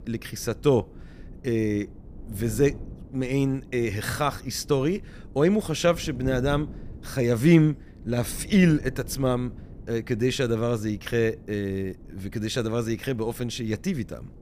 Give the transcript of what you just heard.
לכחיסתו, וזה מעין הכרח היסטורי או האם הוא חשב שבני אדם חייבים להפעיל את עצמם כדי שהדבר הזה יקרה, וכדי שהדבר הזה יקרה באופן שיטיב איתם.